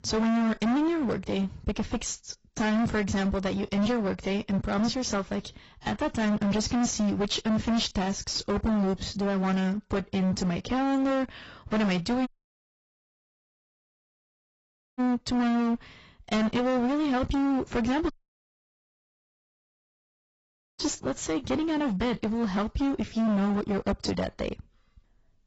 So when you are ending your workday, pick a fixed time for example that you end your workday and promise yourself like at that time i'm just gonna see which unfinished tasks open loops do i wanna put into my calendar what am i doing tomorrow and it will really help you for example just let's say getting out of bed it will help you if you know what you're up to that day